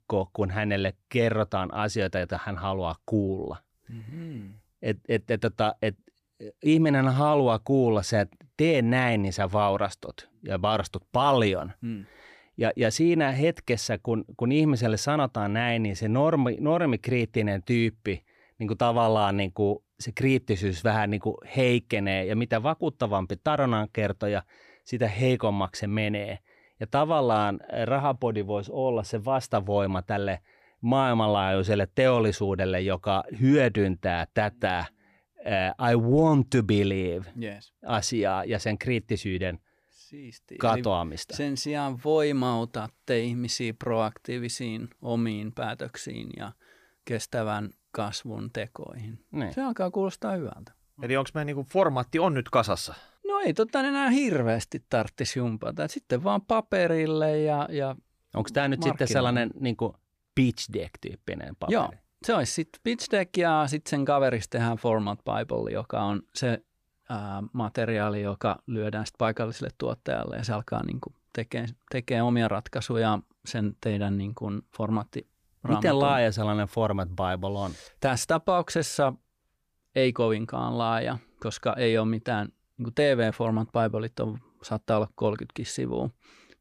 kun hänelle kerrotaan asioita, joita hän haluaa kuulla. Mm-hmm. Et, et, et, tota, et, ihminen haluaa kuulla se, että tee näin, niin sä vaurastut ja vaurastut paljon. Mm. Ja, ja, siinä hetkessä, kun, kun, ihmiselle sanotaan näin, niin se normi, normikriittinen tyyppi, niin kuin tavallaan niin kuin se kriittisyys vähän niin heikkenee ja mitä vakuuttavampi kertoja sitä heikommaksi se menee. Ja tavallaan rahapodi voisi olla se vastavoima tälle maailmanlaajuiselle teollisuudelle, joka hyödyntää tätä uh, I want to believe yes. asiaa ja sen kriittisyyden Siistiä. katoamista. Eli sen sijaan voimautatte ihmisiä proaktiivisiin omiin päätöksiin ja kestävän kasvun tekoihin. Niin. Se alkaa kuulostaa hyvältä. Eli onko meidän niin formaatti on nyt kasassa? No ei tuota niin enää hirveästi tarttisi sitten vaan paperille ja ja Onko tämä nyt sitten sellainen pitch niin deck tyyppinen paperi? Joo, se olisi pitch deck ja sitten sen kaverista tehdään format Bible, joka on se Ää, materiaali, joka lyödään sitten paikalliselle tuottajalle, ja se alkaa niin tekemään tekee omia ratkaisuja sen teidän niin formaatti. Miten laaja sellainen format Bible on? Tässä tapauksessa ei kovinkaan laaja, koska ei ole mitään, niin TV-format Bible saattaa olla 30 sivua.